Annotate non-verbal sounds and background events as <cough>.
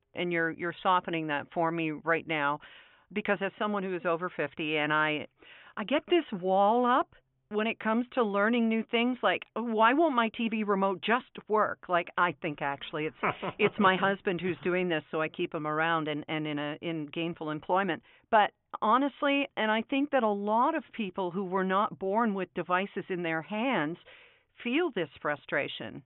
and you're, you're softening that for me right now because as someone who is over fifty and i, I get this wall up when it comes to learning new things like why won't my tv remote just work like i think actually it's <laughs> it's my husband who's doing this so i keep him around and, and in a in gainful employment but honestly and i think that a lot of people who were not born with devices in their hands feel this frustration